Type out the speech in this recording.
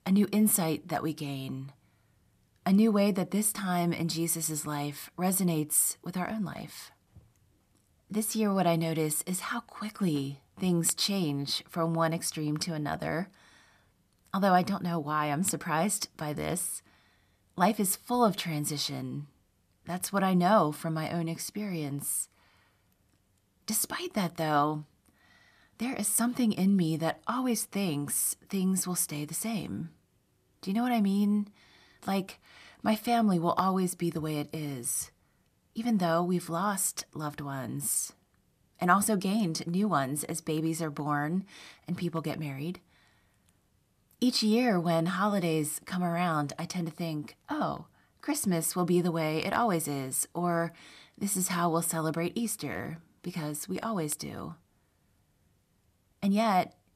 a new insight that we gain. A new way that this time in Jesus' life resonates with our own life. This year, what I notice is how quickly things change from one extreme to another. Although I don't know why I'm surprised by this, life is full of transition. That's what I know from my own experience. Despite that, though, there is something in me that always thinks things will stay the same. Do you know what I mean? Like, my family will always be the way it is, even though we've lost loved ones and also gained new ones as babies are born and people get married. Each year, when holidays come around, I tend to think, oh, Christmas will be the way it always is, or this is how we'll celebrate Easter, because we always do. And yet,